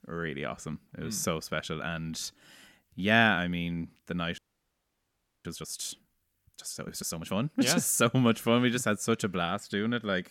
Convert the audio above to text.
really awesome. it was mm. so special and yeah, I mean the night was just just so it was just so much fun. it was yeah. just so much fun we just had such a blast doing it